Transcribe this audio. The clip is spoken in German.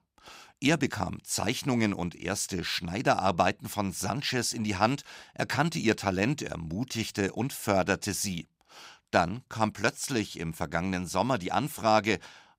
Er bekam Zeichnungen und erste Schneiderarbeiten von Sanchez in die Hand, erkannte ihr Talent, ermutigte und förderte sie. Dann kam plötzlich im vergangenen Sommer die Anfrage,